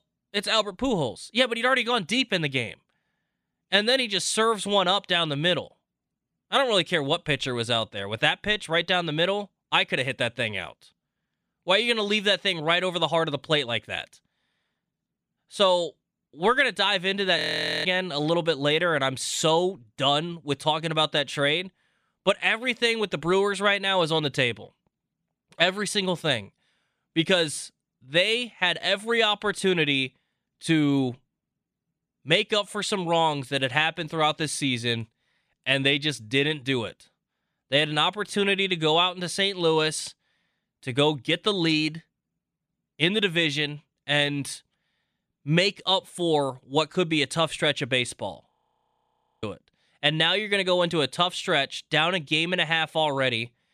it's Albert Pujols. Yeah, but he'd already gone deep in the game. And then he just serves one up down the middle. I don't really care what pitcher was out there. With that pitch right down the middle, I could have hit that thing out. Why are you going to leave that thing right over the heart of the plate like that? So we're going to dive into that again a little bit later. And I'm so done with talking about that trade. But everything with the Brewers right now is on the table. Every single thing because they had every opportunity to make up for some wrongs that had happened throughout this season, and they just didn't do it. They had an opportunity to go out into St. Louis to go get the lead in the division and make up for what could be a tough stretch of baseball, do it. And now you're going to go into a tough stretch down a game and a half already.